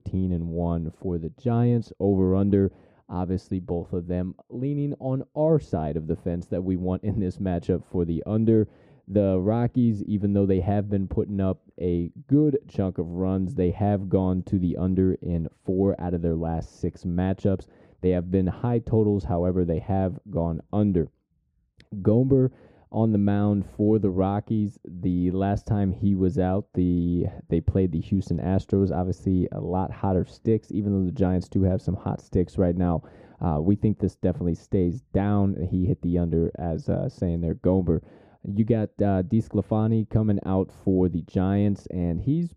and one for the giants, over under. Obviously, both of them leaning on our side of the fence that we want in this matchup for the under. The Rockies, even though they have been putting up a good chunk of runs, they have gone to the under in four out of their last six matchups. They have been high totals, however, they have gone under. Gomber. On the mound for the Rockies, the last time he was out, the they played the Houston Astros. Obviously, a lot hotter sticks. Even though the Giants do have some hot sticks right now, uh, we think this definitely stays down. He hit the under as uh, saying there. gober. you got uh, disclafani coming out for the Giants, and he's